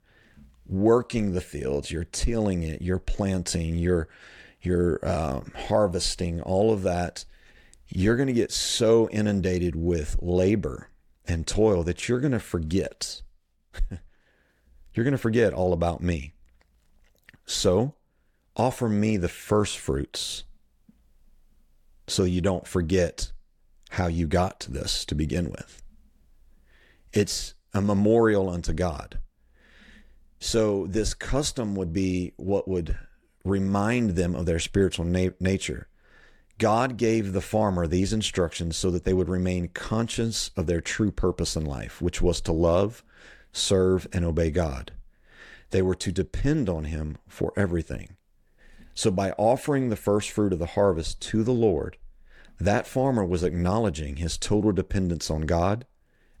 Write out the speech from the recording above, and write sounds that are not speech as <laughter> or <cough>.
working the fields. You're tilling it. You're planting. You're, you're um, harvesting. All of that. You're going to get so inundated with labor and toil that you're going to forget. <laughs> you're going to forget all about me. So, offer me the first fruits so you don't forget how you got to this to begin with. It's a memorial unto God. So, this custom would be what would remind them of their spiritual na- nature. God gave the farmer these instructions so that they would remain conscious of their true purpose in life, which was to love, serve, and obey God. They were to depend on him for everything. So, by offering the first fruit of the harvest to the Lord, that farmer was acknowledging his total dependence on God